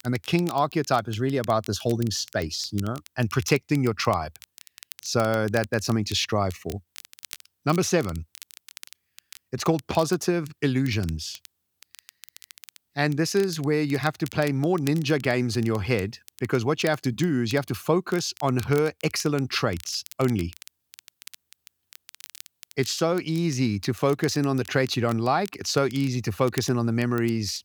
and the king archetype is really about this holding space, you know, and protecting your tribe, so that that's something to strive for. Number seven. It's called positive illusions, and this is where you have to play more ninja games in your head because what you have to do is you have to focus on her excellent traits only. It's so easy to focus in on the traits you don't like. It's so easy to focus in on the memories